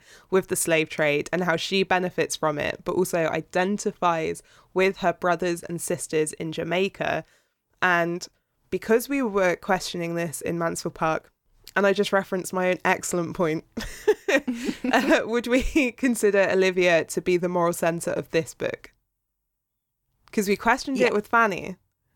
with the slave trade and how she benefits from it, but also identifies with her brothers and sisters in Jamaica. And because we were questioning this in Mansfield Park, and I just referenced my own excellent point, uh, would we consider Olivia to be the moral center of this book? Because we questioned yeah. it with Fanny,